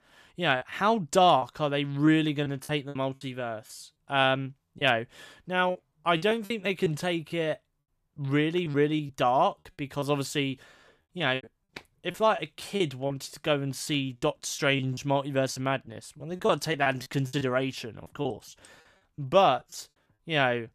you know how dark are they really going to take the multiverse um you know now i don't think they can take it really really dark because obviously you know if like a kid wanted to go and see Dot Strange Multiverse of Madness, well, they've got to take that into consideration, of course. But you know,